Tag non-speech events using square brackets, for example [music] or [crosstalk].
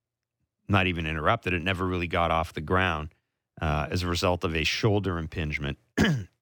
not even interrupted. It never really got off the ground uh, as a result of a shoulder impingement. [clears throat]